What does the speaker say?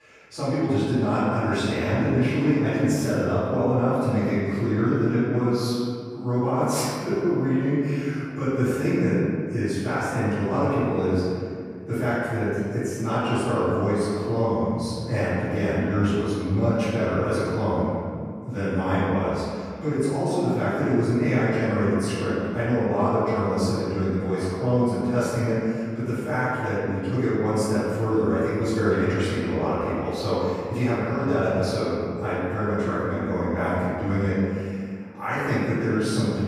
Some people just did not understand initially. I didn't set it up well enough to make it clear that it was robots that were reading. But the thing that is fascinating to a lot of people is the fact that it's not just our voice clones. And again, yours was much better as a clone. Than mine was. But it's also the fact that it was an AI generated script. I know a lot of journalists have been doing the voice clones and testing it, but the fact that we took it one step further, I think, was very interesting to a lot of people. So if you haven't heard that episode, I'd very much recommend going back and doing it. I think that there's some